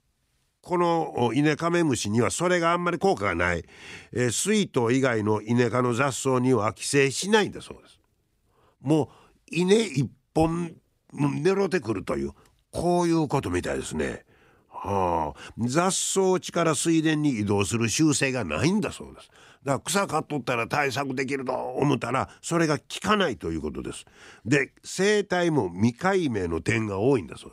このイネカメムシにはそれがあんまり効果がない、えー、水棟以外のイネカの雑草には規制しないんだそうですもう稲一本寝ろってくるというこういうことみたいですねはあ、雑草地から水田に移動する習性がないんだそうです。だから草刈っとったら対策できると思ったら、それが効かないということです。で、生態も未解明の点が多いんだそ